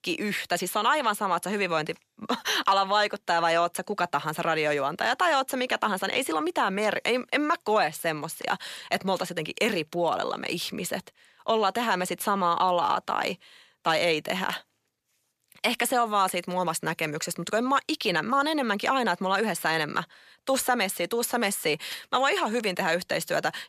yhtä. Siis on aivan sama, että sä hyvinvointialan vaikuttaja vai oot kuka tahansa radiojuontaja tai oot mikä tahansa. Ei sillä ole mitään merkkiä, En mä koe semmosia, että me oltaisiin jotenkin eri puolella me ihmiset. Ollaan, tehdään me sitten samaa alaa tai, tai, ei tehdä. Ehkä se on vaan siitä mun muassa näkemyksestä, mutta kun en mä ikinä, mä oon enemmänkin aina, että me ollaan yhdessä enemmän. Tuussa messi, tuussa messi. Mä voin ihan hyvin tehdä yhteistyötä